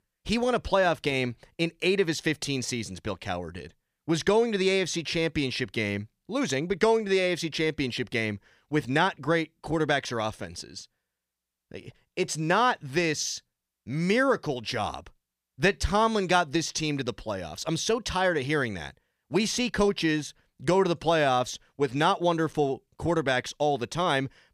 he won a playoff game in eight of his 15 seasons bill cowher did was going to the afc championship game losing but going to the afc championship game with not great quarterbacks or offenses it's not this miracle job that tomlin got this team to the playoffs i'm so tired of hearing that we see coaches Go to the playoffs with not wonderful quarterbacks all the time.